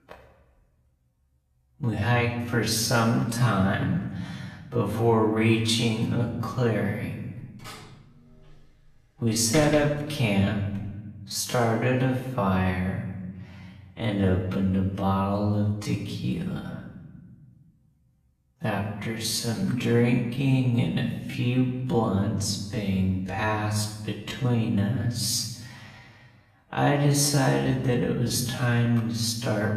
We hiked for some time before reaching a clearing. We set up camp, started a fire, and opened a bottle of tequila. After some drinking and a few blunts being passed between us, I decided that it was time to